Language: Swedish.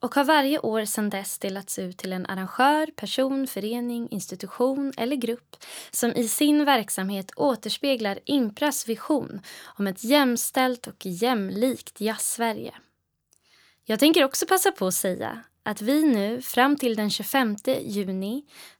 och har varje år sedan dess delats ut till en arrangör, person, förening, institution eller grupp som i sin verksamhet återspeglar Impras vision om ett jämställt och jämlikt jazz-Sverige. Jag tänker också passa på att säga att vi nu fram till den 25 juni